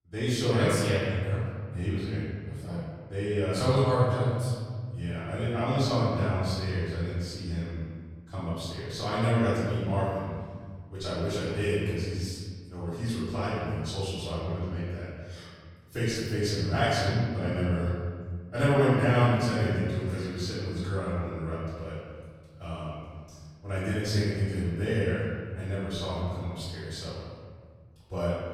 they showed I didn't up. I see Evan Ingram. Yeah, he was there. The fuck. They. Uh, so was Marvin Jones. Yeah, I didn't. I only saw him downstairs. I didn't see him come upstairs. So I never got to meet Marvin, which I wish I did because he's, you know, where he's replied to me on social. So I wanted to make that face-to-face interaction, but I never, I never went down and said anything to him because he was sitting with his girl. I didn't want to interrupt, but um when I didn't say anything to him there, I never saw him come upstairs. So, but.